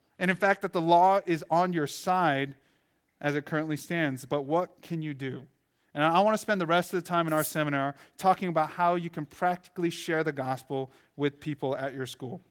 and in fact, that the law is on your side as it currently stands. But what can you do? And I want to spend the rest of the time in our seminar talking about how you can practically share the gospel with people at your school.